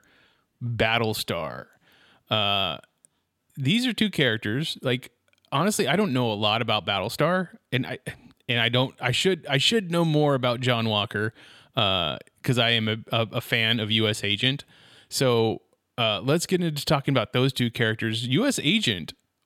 Battlestar. Uh, these are two characters like honestly i don't know a lot about battlestar and i and i don't i should i should know more about john walker uh because i am a, a fan of us agent so uh let's get into talking about those two characters us agent